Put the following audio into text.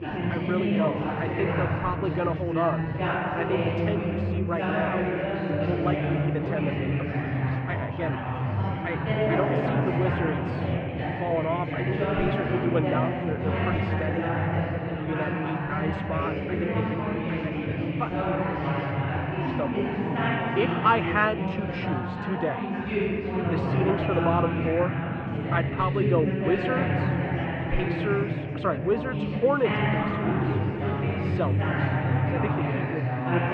I really don't. I, I think they're probably going to hold on, and I think the ten you see right now will likely be the ten that make the playoffs. I again, I I don't see the Wizards. Falling off, I think the Pacers will do enough. They're they're pretty steady in that eight nine spot. I think they could. I, I if I, I keep stumbling here, if I had to choose today, the seedings for the bottom four, I'd probably go Wizards, Pacers. Sorry, Wizards, Hornets, Pacers, Celtics. Because I think the Heat will will